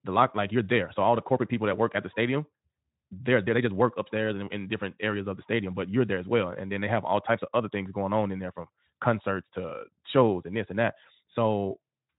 the lock, like you're there. So, all the corporate people that work at the stadium, they're there. They just work upstairs and in different areas of the stadium, but you're there as well. And then they have all types of other things going on in there from concerts to, shows and this and that. So,